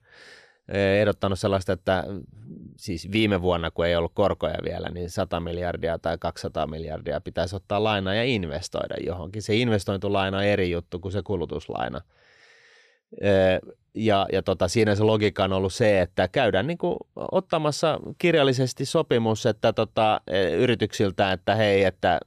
Ehdottanut sellaista, että siis viime vuonna, kun ei ollut korkoja vielä, niin 100 miljardia tai 200 miljardia pitäisi ottaa lainaa ja investoida johonkin. Se investointilaina on eri juttu kuin se kulutuslaina. Eh, ja, ja tota, siinä se logiikka on ollut se, että käydään niin kuin, ottamassa kirjallisesti sopimus että, tota, e, yrityksiltä, että hei, että,